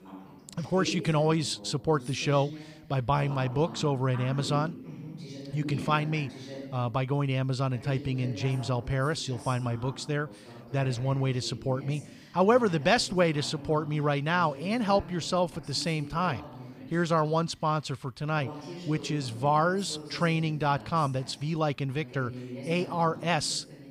Of course, you can always support the show by buying my books over at Amazon. You can find me uh, by going to Amazon and typing in James L. Paris. You'll find my books there. That is one way to support me. However, the best way to support me right now and help yourself at the same time, here's our one sponsor for tonight, which is VarsTraining.com. That's V like in Victor,